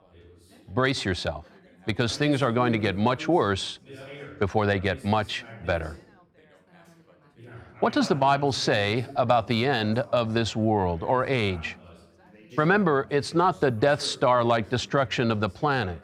Brace yourself, because things are going to get much worse before they get much better. What does the Bible say about the end of this world or age? Remember, it's not the death star like destruction of the planet,